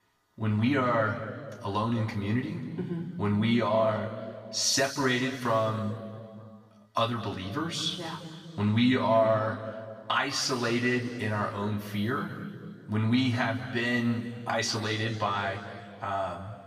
When we are alone in community, mm-hmm. when we are separated from other believers, yeah. when we are isolated in our own fear, when we have been isolated by. Um,